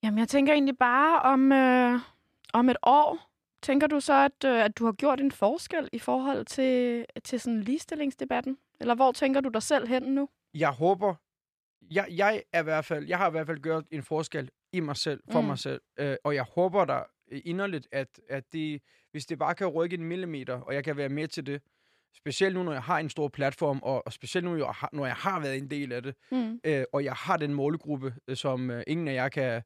Jamen, jeg tænker egentlig bare om, øh, om et år. Tænker du så, at, øh, at du har gjort en forskel i forhold til til sådan ligestillingsdebatten? Eller hvor tænker du dig selv hen nu? Jeg håber, jeg, jeg er i hvert fald, jeg har i hvert fald gjort en forskel i mig selv for mm. mig selv, øh, og jeg håber der inderligt, at at det, hvis det bare kan rykke en millimeter, og jeg kan være med til det, specielt nu når jeg har en stor platform og, og specielt nu jeg har, når jeg har været en del af det, mm. øh, og jeg har den målgruppe, som øh, ingen af jer kan